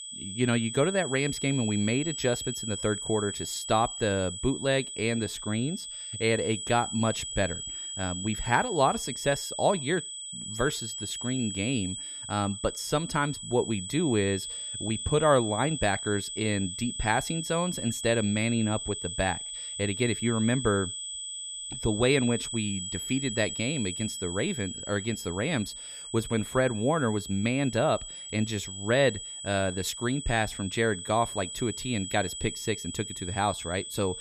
You know, you go to that Rams game and we made adjustments in the third quarter to stop the bootleg and the screens, and it got much better. Um, we've had a lot of success all year versus the screen game, um, but sometimes what we do is we put our linebackers in deep passing zones instead of manning up with the back. And again, if you remember. The way in which we defeated that game against the Ravens or against the Rams was when Fred Warner was manned up and just read uh, the screen pass from Jared Goff like to a T and got his pick six and took it to the house, right? So